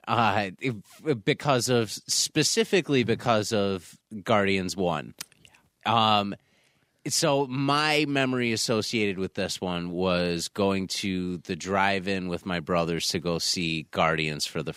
because of specifically because of Guardians 1. Um so, my memory associated with this one was going to the drive in with my brothers to go see Guardians for the